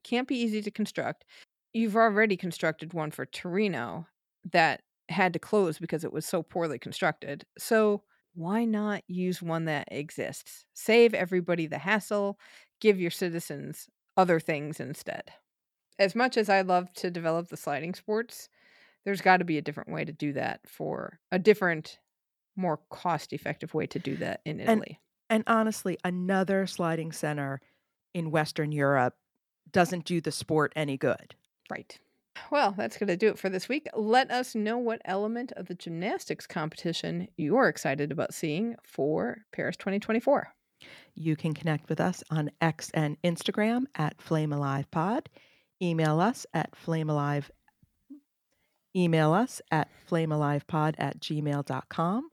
can't be easy to construct you've already constructed one for Torino that had to close because it was so poorly constructed so why not use one that exists? Save everybody the hassle, give your citizens other things instead. As much as I love to develop the sliding sports, there's got to be a different way to do that for a different, more cost effective way to do that in Italy. And, and honestly, another sliding center in Western Europe doesn't do the sport any good. Right well that's going to do it for this week let us know what element of the gymnastics competition you're excited about seeing for paris 2024 you can connect with us on x and instagram at flame alive pod email us at flame alive email us at flame alive pod at gmail.com